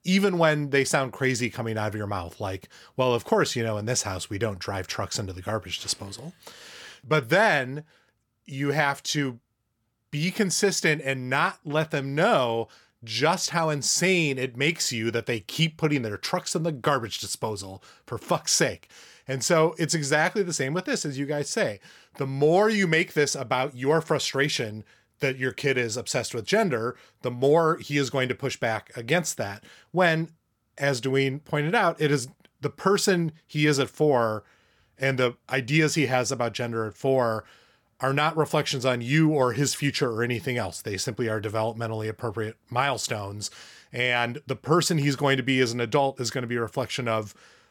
even when they sound crazy coming out of your mouth. Like, well, of course, you know, in this house, we don't drive trucks into the garbage disposal but then you have to be consistent and not let them know just how insane it makes you that they keep putting their trucks in the garbage disposal for fuck's sake and so it's exactly the same with this as you guys say the more you make this about your frustration that your kid is obsessed with gender the more he is going to push back against that when as dwayne pointed out it is the person he is at for and the ideas he has about gender at four are not reflections on you or his future or anything else. They simply are developmentally appropriate milestones. And the person he's going to be as an adult is going to be a reflection of